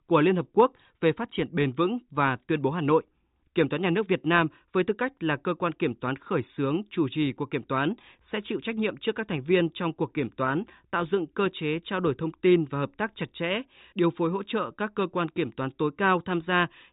của Liên hợp quốc về phát triển bền vững và tuyên bố Hà Nội. Kiểm toán nhà nước Việt Nam với tư cách là cơ quan kiểm toán khởi xướng chủ trì cuộc kiểm toán sẽ chịu trách nhiệm trước các thành viên trong cuộc kiểm toán, tạo dựng cơ chế trao đổi thông tin và hợp tác chặt chẽ, điều phối hỗ trợ các cơ quan kiểm toán tối cao tham gia